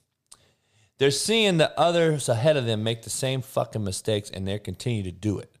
They're seeing the others ahead of them make the same fucking mistakes and they are continue to do it.